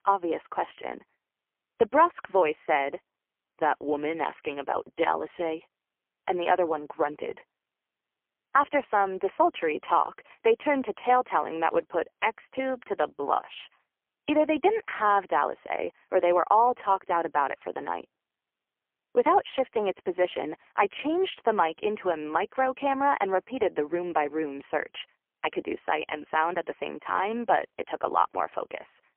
obvious question. The brusque voice said, "That woman asking about Dalisay," eh? and the other one grunted. After some desultory talk, they turned to tale telling that would put X tube to the blush. Either they didn't have Dallas A, or they were all talked out about it for the night. Without shifting its position, I changed the mic into a micro camera and repeated the room by room search. I could do sight and sound at the same time, but it took a lot more focus.